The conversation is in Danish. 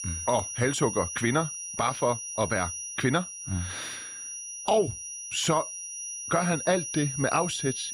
og halshugger kvinder, bare for at være kvinder. Mm. Og så gør han alt det med afsæt